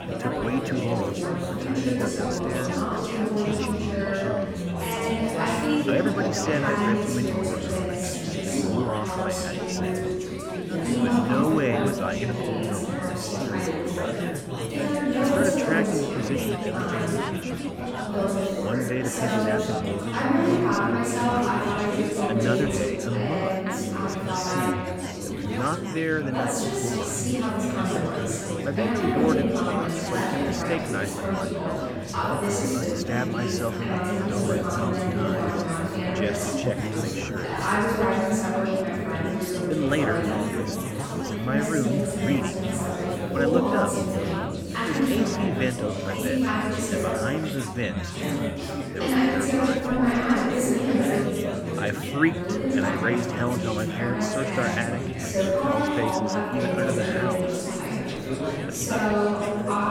and took way too long, and by the time they got downstairs, the kitchen was empty. Now, everybody said I'd read too many horror comics, so they blew off what I had to say. But no way was I going to pour milk on my cereal. I started tracking the position of everything in the kitchen. One day, the paper napkin holder was on the wrong side of the counter. Another day, a mug was in the sink that was not there the night before. My bedroom door didn't lock so I kept a steak knife under my pillow. I must have stabbed myself in the hand over a thousand times just to check to make sure it was still there. Then later in August, I was in my room reading when I looked up. There's an AC vent over my bed and behind the vent there was a pair of eyes watching me. I freaked and I raised hell until my parents searched our attic, the crawl spaces and even under the house. But nothing.